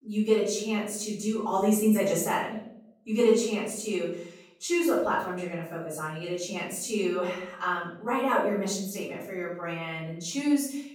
you get a chance to do all these things i just said you get a chance to choose what platforms you're going to focus on you get a chance to um, write out your mission statement for your brand and choose